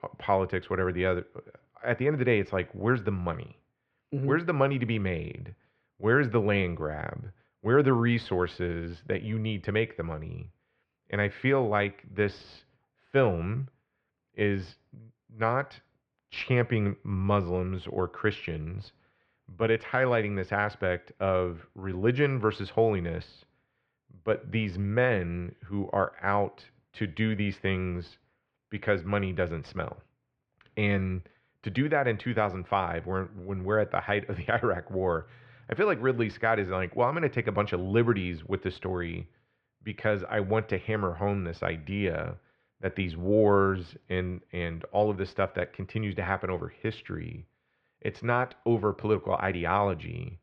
politics, whatever the other, at the end of the day it's like, where's the money? Mm-hmm. Where's the money to be made? Where's the land grab? Where are the resources that you need to make the money? And I feel like this film is not champing Muslims or Christians, but it's highlighting this aspect of religion versus holiness. But these men who are out to do these things because money doesn't smell. And to do that in 2005, when we're at the height of the Iraq war, I feel like Ridley Scott is like, well, I'm going to take a bunch of liberties with the story because i want to hammer home this idea that these wars and and all of this stuff that continues to happen over history it's not over political ideology